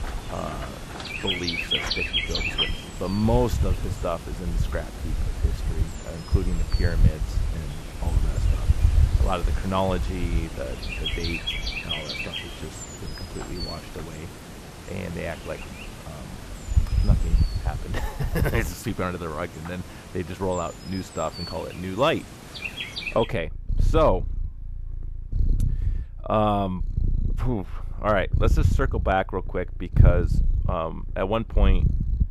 uh, beliefs that stick with Jehovah's Witnesses. But most of his stuff is in the scrap heap of history, including the pyramids and all of that stuff. A lot of the chronology, the the dates, and all that stuff has just been completely washed away. And they act like um, nothing happened. they just sweep under the rug. And then they just roll out new stuff and call it new light. Okay, so. Um oof. all right let's just circle back real quick because um at one point